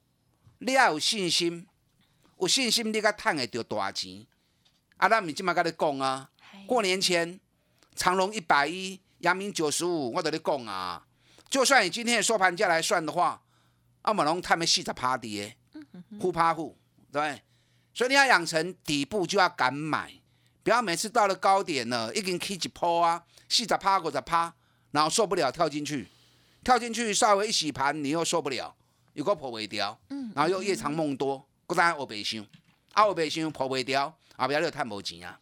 ，你要有信心，有信心你才赚得到大钱。啊，那你们今麦跟你讲啊，过年前长隆一百一，阳明九十五，我都跟你讲啊。就算以今天的收盘价来算的话，阿马龙他们四十趴跌，呼趴呼，对。所以你要养成底部就要敢买，不要每次到了高点呢，已經起一经 K 几坡啊，四十趴五十趴，然后受不了跳进去，跳进去稍微一洗盘，你又受不了，又搁破不掉、嗯，然后又夜长梦多，孤单二白兄，二、嗯、白又破不掉，阿表弟太没钱啊